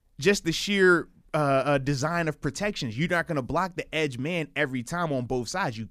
Just the sheer uh design of protections. You're not gonna block the edge man every time on both sides. You